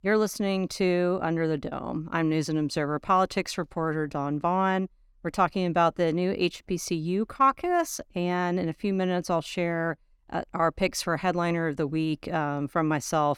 you're listening to under the dome i'm news and observer politics reporter don vaughn we're talking about the new hpcu caucus and in a few minutes i'll share our picks for headliner of the week um, from